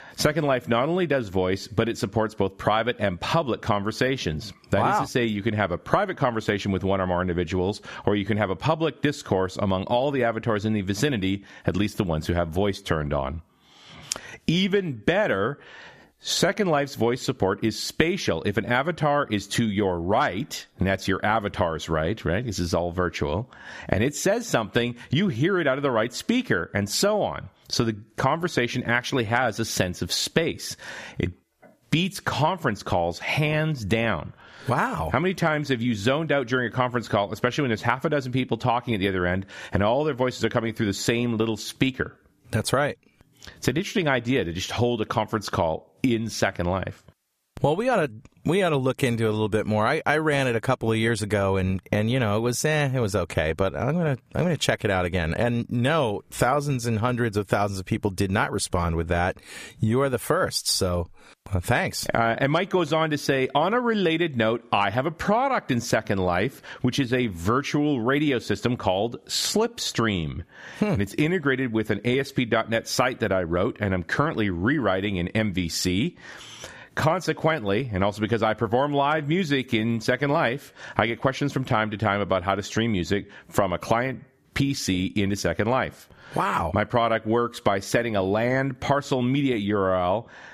Second Life not only does voice, but it supports both private and public conversations. That wow. is to say, you can have a private conversation with one or more individuals, or you can have a public discourse among all the avatars in the vicinity, at least the ones who have voice turned on. Even better, Second Life's voice support is spatial. If an avatar is to your right, and that's your avatar's right, right? This is all virtual, and it says something, you hear it out of the right speaker, and so on. So the conversation actually has a sense of space. It beats conference calls hands down. Wow. How many times have you zoned out during a conference call, especially when there's half a dozen people talking at the other end and all their voices are coming through the same little speaker? That's right it's an interesting idea to just hold a conference call in second life well we ought to we ought to look into it a little bit more i, I ran it a couple of years ago and and you know it was eh, it was okay but i'm gonna i'm gonna check it out again and no thousands and hundreds of thousands of people did not respond with that you are the first so well, thanks uh, and mike goes on to say on a related note i have a product in second life which is a virtual radio system called slipstream. And it's integrated with an ASP.NET site that I wrote, and I'm currently rewriting in MVC. Consequently, and also because I perform live music in Second Life, I get questions from time to time about how to stream music from a client PC into Second Life. Wow. My product works by setting a land parcel media URL